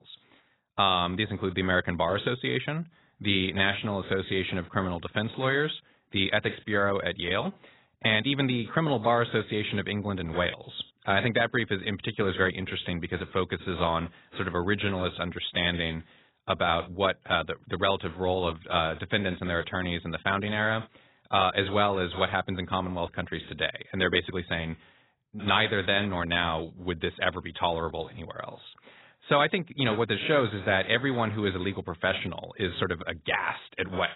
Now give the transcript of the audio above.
Um, these include the american bar association, the national association of criminal defense lawyers, the ethics bureau at yale, and even the Criminal Bar Association of England and Wales. I think that brief is in particular is very interesting because it focuses on sort of originalist understanding about what uh, the, the relative role of uh, defendants and their attorneys in the founding era, uh, as well as what happens in Commonwealth countries today. And they're basically saying neither then nor now would this ever be tolerable anywhere else. So I think you know what this shows is that everyone who is a legal professional is sort of aghast at what